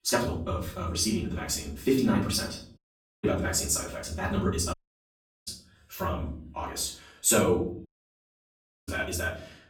skeptical of, of receiving the vaccine. 59% are about the vaccine side effects, and that number is up from august. so, that is that